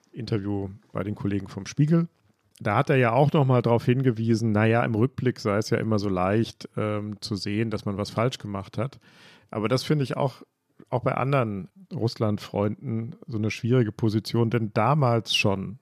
Interview bei den Kollegen vom Spiegel. Da hat er ja auch nochmal darauf hingewiesen, naja, im Rückblick sei es ja immer so leicht ähm, zu sehen, dass man was falsch gemacht hat. Aber das finde ich auch, auch bei anderen Russland-Freunden so eine schwierige Position. Denn damals schon